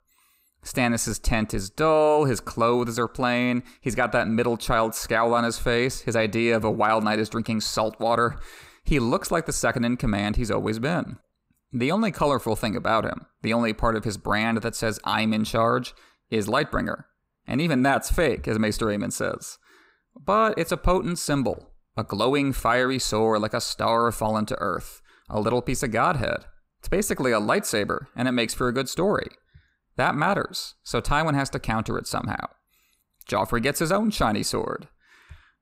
Stannis' tent is dull, his clothes are plain, he's got that middle child scowl on his face, his idea of a wild night is drinking salt water. He looks like the second in command. He's always been. The only colorful thing about him, the only part of his brand that says I'm in charge, is Lightbringer, and even that's fake, as Maester Aemon says. But it's a potent symbol—a glowing, fiery sword like a star fallen to earth, a little piece of godhead. It's basically a lightsaber, and it makes for a good story. That matters. So Tywin has to counter it somehow. Joffrey gets his own shiny sword.